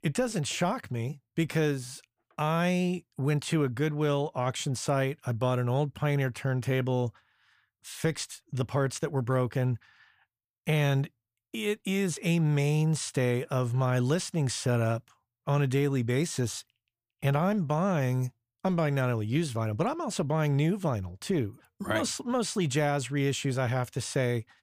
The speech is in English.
it doesn't shock me because I went to a Goodwill auction site. I bought an old Pioneer turntable, fixed the parts that were broken, and it is a mainstay of my listening setup on a daily basis. And I'm buying. I'm buying not only used vinyl, but I'm also buying new vinyl too. Right. Most, mostly jazz reissues, I have to say,